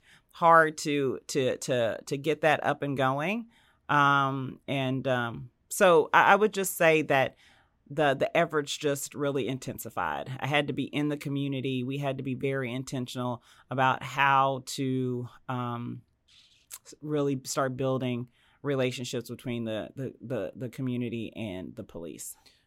hard to, to, to, to get that up and going. Um, and, um, so I would just say that the the efforts just really intensified. I had to be in the community. We had to be very intentional about how to um, really start building relationships between the the, the the community and the police.